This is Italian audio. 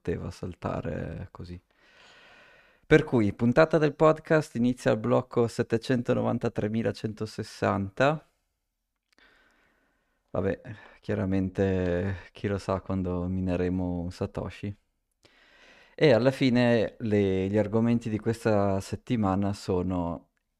saltare così. Per cui puntata del podcast inizia al blocco 793.160. Vabbè, chiaramente chi lo sa quando mineremo Satoshi. E alla fine le, gli argomenti di questa settimana sono